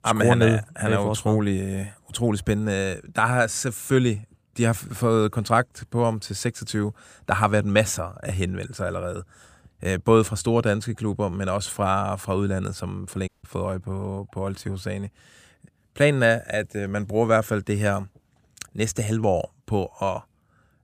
der han er, han er utrolig, utrolig spændende. Der har selvfølgelig, de har f- fået kontrakt på om til 26. Der har været masser af henvendelser allerede. Æh, både fra store danske klubber, men også fra, fra udlandet, som for længst har fået øje på Olti på Hosani. Planen er, at øh, man bruger i hvert fald det her næste halvår på at